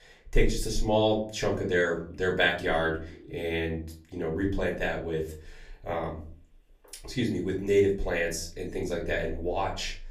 take just a small chunk of their, their backyard, and you know replant that with, um, excuse me, with native plants and things like that, and watch